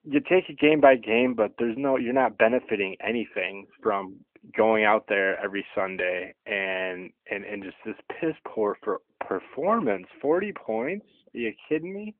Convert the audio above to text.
you take it game by game, but there's no, you're not benefiting anything from going out there every Sunday and, and, and just this piss poor for. Performance, forty points? Are you kidding me?